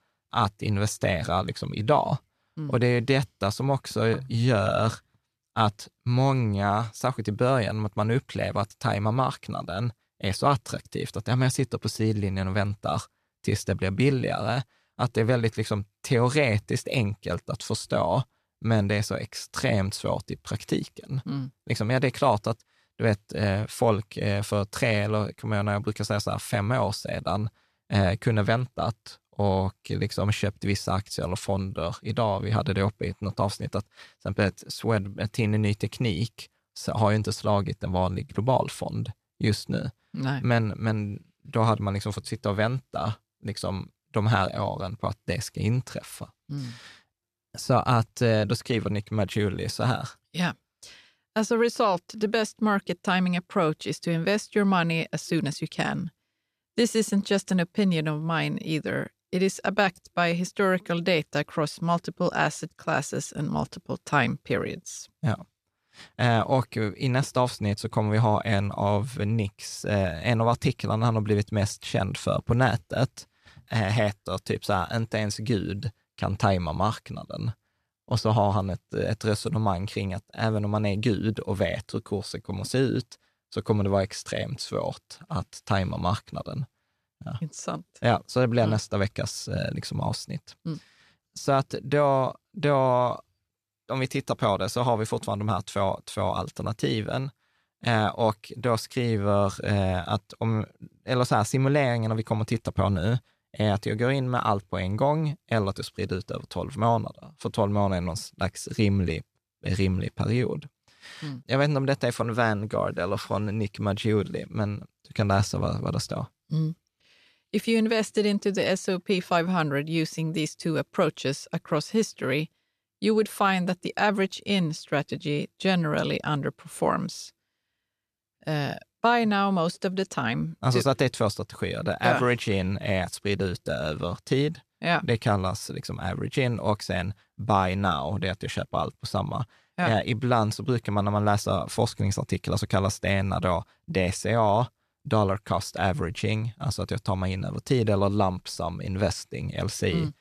att investera liksom idag mm. Och det är detta som också gör att många, särskilt i början, att man upplever att tajma marknaden är så attraktivt. Att jag sitter på sidlinjen och väntar tills det blir billigare. Att det är väldigt liksom, teoretiskt enkelt att förstå, men det är så extremt svårt i praktiken. Mm. Liksom, ja, det är klart att du vet, folk för tre, eller jag, jag brukar säga så här, fem år sedan eh, kunde väntat och liksom, köpt vissa aktier eller fonder. Idag vi hade det uppe i något avsnitt, att till exempel Swedbank, ny teknik, så har inte slagit en vanlig globalfond just nu. Nej. Men, men då hade man liksom fått sitta och vänta. Liksom, de här åren på att det ska inträffa mm. så att då skriver Nick Maggiuli så här Ja, yeah. as a result the best market timing approach is to invest your money as soon as you can this isn't just an opinion of mine either, it is abacked by historical data across multiple asset classes and multiple time periods ja yeah. eh, och i nästa avsnitt så kommer vi ha en av Nicks eh, en av artiklarna han har blivit mest känd för på nätet heter typ så här, inte ens Gud kan tajma marknaden. Och så har han ett, ett resonemang kring att även om man är Gud och vet hur kursen kommer att se ut så kommer det vara extremt svårt att tajma marknaden. Ja. Intressant. Ja, så det blir nästa veckas liksom, avsnitt. Mm. Så att då, då, om vi tittar på det, så har vi fortfarande de här två, två alternativen. Och då skriver att, om, eller så här, simuleringarna vi kommer att titta på nu, är att jag går in med allt på en gång eller att du sprider ut över tolv månader. För tolv månader är någon slags rimlig, rimlig period. Mm. Jag vet inte om detta är från Vanguard eller från Nick Majudli, men du kan läsa vad, vad det står. Mm. If you invested into the SOP500 using these two approaches across history, you would find that the average in strategy generally underperforms uh, Buy now most of the time. Alltså så att det är två strategier, the average in är att sprida ut det över tid, yeah. det kallas liksom average in och sen buy now, det är att jag köper allt på samma. Yeah. Eh, ibland så brukar man när man läser forskningsartiklar så kallas det ena då DCA, dollar cost averaging, alltså att jag tar mig in över tid eller lump sum investing, LCI,